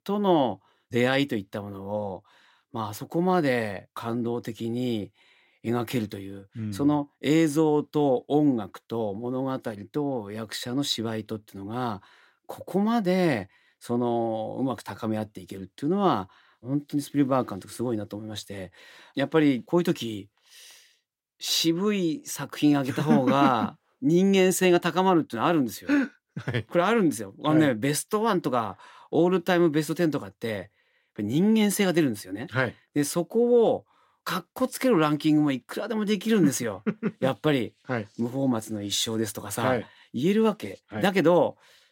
との出会いといったものを、まあそこまで感動的に。描けるという、うん、その映像と音楽と物語と役者の芝居とっていうのがここまでそのうまく高め合っていけるっていうのは本当にスピルバーグ監督すごいなと思いましてやっぱりこういう時渋い作品あるのね、はい、ベストワンとかオールタイムベスト10とかってっ人間性が出るんですよね。はい、でそこをつけるるランキンキグももいくらででできるんですよ やっぱり、はい、無法物の一生ですとかさ、はい、言えるわけ、はい、だけど